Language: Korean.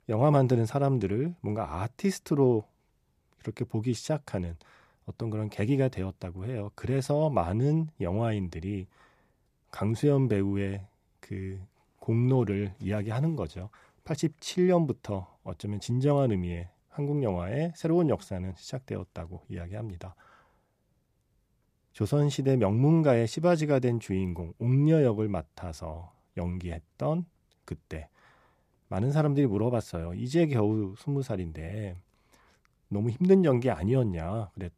영화 만드는 사람들을 뭔가 아티스트로 이렇게 보기 시작하는 어떤 그런 계기가 되었다고 해요. 그래서 많은 영화인들이 강수연 배우의 그 공로를 이야기하는 거죠. 87년부터 어쩌면 진정한 의미의 한국 영화의 새로운 역사는 시작되었다고 이야기합니다. 조선시대 명문가의 시바지가 된 주인공 옥녀 역을 맡아서 연기했던 그때 많은 사람들이 물어봤어요. 이제 겨우 20살인데 너무 힘든 연기 아니었냐